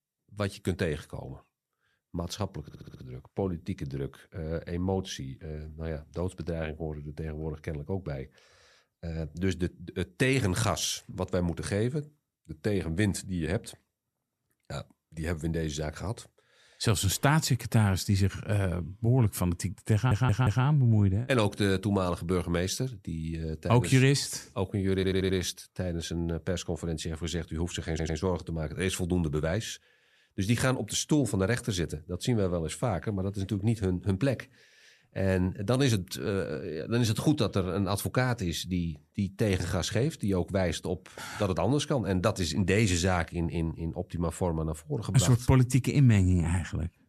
wat je kunt tegenkomen: maatschappelijke druk, politieke druk, uh, emotie, uh, nou ja, doodsbedreiging worden er tegenwoordig kennelijk ook bij. Uh, dus het tegengas wat wij moeten geven, de tegenwind die je hebt, ja, die hebben we in deze zaak gehad. Zelfs een staatssecretaris die zich uh, behoorlijk van de tegenaan bemoeide. En ook de toenmalige burgemeester. Die, uh, tijdens, ook jurist. Ook een jurist. Tijdens een persconferentie heeft gezegd: U hoeft zich geen zorgen te maken, er is voldoende bewijs. Dus die gaan op de stoel van de rechter zitten. Dat zien we wel eens vaker, maar dat is natuurlijk niet hun, hun plek. En dan is, het, uh, dan is het goed dat er een advocaat is die, die tegengas geeft. Die ook wijst op dat het anders kan. En dat is in deze zaak in, in, in optima forma naar voren gebracht. Een gebacht. soort politieke inmenging eigenlijk.